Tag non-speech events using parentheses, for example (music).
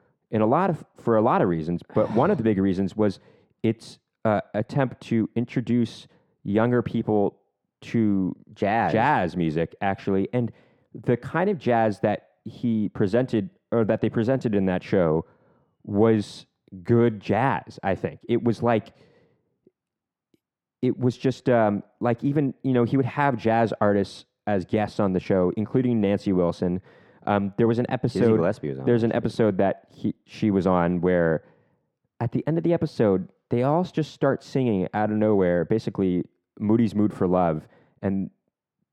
in a lot of, for a lot of reasons. But one of the (laughs) big reasons was it's, uh, attempt to introduce younger people to jazz, jazz music, actually, and the kind of jazz that he presented or that they presented in that show was good jazz. I think it was like it was just um, like even you know he would have jazz artists as guests on the show, including Nancy Wilson. Um, there was an episode. Was there's actually. an episode that he, she was on where at the end of the episode they all just start singing out of nowhere basically moody's mood for love and